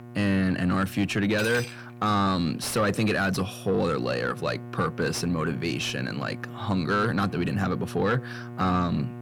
and, and our future together um, so i think it adds a whole other layer of like purpose and motivation and like hunger not that we didn't have it before um,